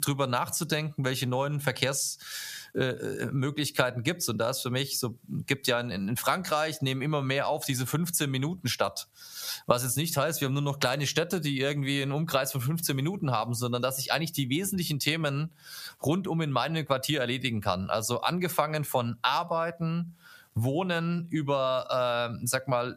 darüber nachzudenken, welche neuen Verkehrsmöglichkeiten gibt. Und da ist für mich so gibt ja in, in Frankreich nehmen immer mehr auf diese 15 Minuten statt. Was jetzt nicht heißt, wir haben nur noch kleine Städte, die irgendwie einen Umkreis von 15 Minuten haben, sondern dass sich eigentlich die wesentlichen Themen Rundum in meinem Quartier erledigen kann. Also angefangen von Arbeiten, Wohnen über, äh, sag mal,